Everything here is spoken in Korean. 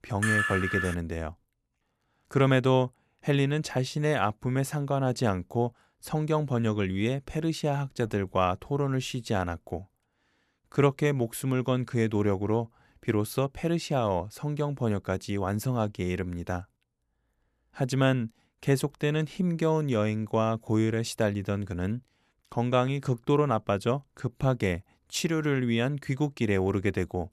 병에 걸리게 되는데요. 그럼에도 헨리는 자신의 아픔에 상관하지 않고 성경 번역을 위해 페르시아 학자들과 토론을 쉬지 않았고 그렇게 목숨을 건 그의 노력으로 비로소 페르시아어 성경 번역까지 완성하기에 이릅니다. 하지만 계속되는 힘겨운 여행과 고열에 시달리던 그는. 건강이 극도로 나빠져 급하게 치료를 위한 귀국길에 오르게 되고